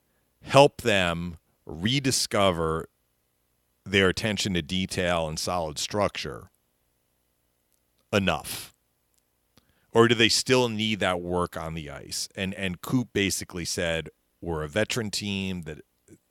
help them rediscover their attention to detail and solid structure enough, or do they still need that work on the ice? And and Coop basically said, "We're a veteran team that."